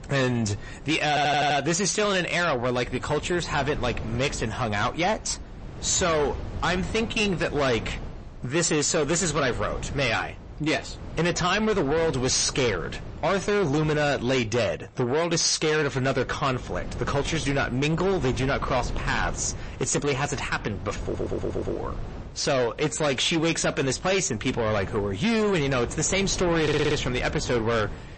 And the uh, this is still in an era where like the cultures haven't like mixed and hung out yet. So I'm thinking that like this is so this is what I wrote. May I? Yes. In a time where the world was scared, Arthur, Lumina lay dead. The world is scared of another conflict. The cultures do not mingle, they do not cross paths. It simply hasn't happened before. So it's like she wakes up in this place and people are like, Who are you? And, you know, it's the same story as from the episode where